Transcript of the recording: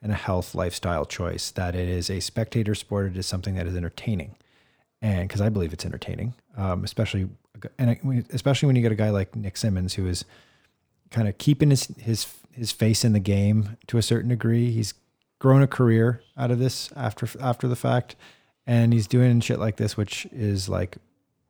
and a health lifestyle choice. That it is a spectator sport. It is something that is entertaining, and because I believe it's entertaining, um, especially and I, especially when you get a guy like Nick Simmons who is kind of keeping his his his face in the game to a certain degree. He's Grown a career out of this after after the fact, and he's doing shit like this, which is like